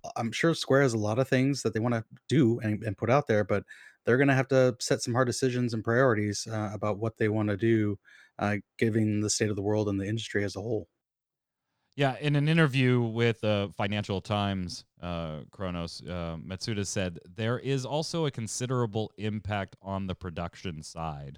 sure—Square has a lot of things that they want to do and, and put out there, but. They're going to have to set some hard decisions and priorities uh, about what they want to do, uh, given the state of the world and the industry as a whole. Yeah. In an interview with the uh, Financial Times, uh, Kronos uh, Matsuda said, There is also a considerable impact on the production